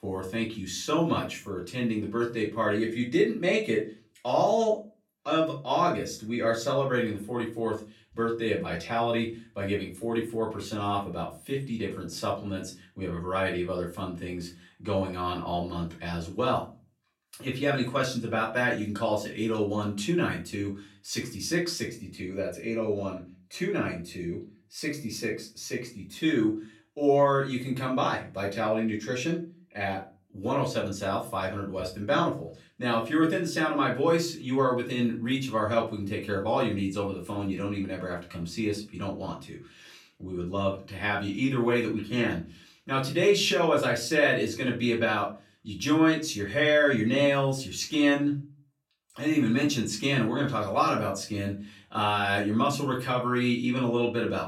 Thank you so much for attending the birthday party. If you didn't make it all of August, we are celebrating the 44th birthday of Vitality by giving 44% off about 50 different supplements. We have a variety of other fun things going on all month as well. If you have any questions about that, you can call us at 801 292 6662. That's 801 292 6662. Or you can come by Vitality Nutrition at 107 South 500 West and Bountiful. Now, if you're within the sound of my voice, you are within reach of our help. We can take care of all your needs over the phone. You don't even ever have to come see us if you don't want to. We would love to have you either way that we can. Now, today's show, as I said, is going to be about. Your joints, your hair, your nails, your skin. I didn't even mention skin. And we're going to talk a lot about skin, uh, your muscle recovery, even a little bit